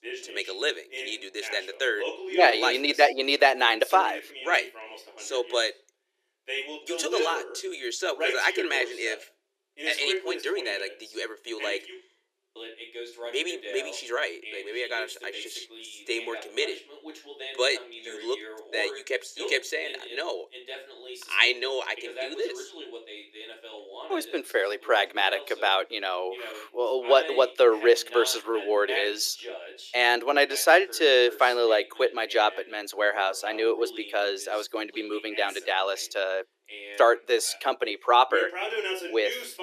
to make a living you need to do this that, and the third yeah you life. need that you need that nine to five right so but you took a lot to yourself because i can imagine if at any point during that like did you ever feel like maybe maybe she's right like maybe i got i should stay more committed but you looked that you kept you kept saying no i know i can do this always been fairly pragmatic about you know well, what what the risk versus reward is and when I decided to finally like quit my job at Men's Warehouse, I knew it was because I was going to be moving down to Dallas to start this company proper with